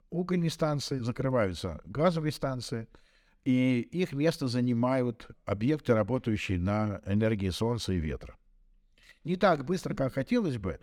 угольные станции, закрываются газовые станции, и их место занимают объекты, работающие на энергии солнца и ветра. Не так быстро, как хотелось бы,